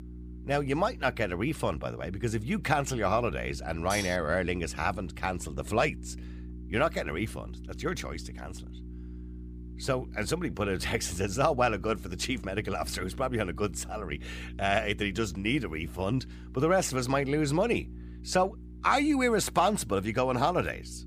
Now, you might not get a refund, by the way, because if you cancel your holidays and Ryanair Aer Lingus haven't cancelled the flights, you're not getting a refund. That's your choice to cancel it. So, and somebody put it a text and said, it's all well and good for the chief medical officer, who's probably on a good salary, that he doesn't need a refund, but the rest of us might lose money. So, are you irresponsible if you go on holidays?